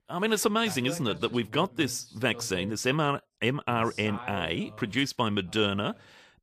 I mean, it's amazing, isn't it? That we've got this vaccine, this MR, mRNA produced by Moderna